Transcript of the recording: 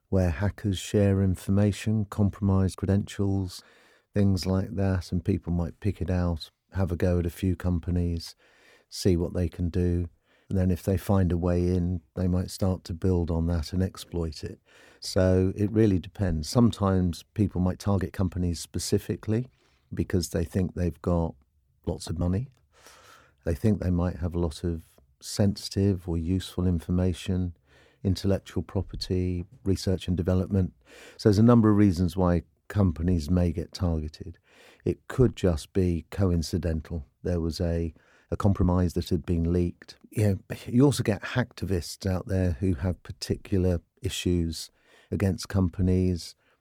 where hackers share information, compromised credentials, things like that, and people might pick it out, have a go at a few companies, see what they can do. And then if they find a way in, they might start to build on that and exploit it. So it really depends. Sometimes people might target companies specifically because they think they've got lots of money. They think they might have a lot of sensitive or useful information, intellectual property, research and development. So there's a number of reasons why companies may get targeted. It could just be coincidental. There was a a compromise that had been leaked you, know, you also get hacktivists out there who have particular issues against companies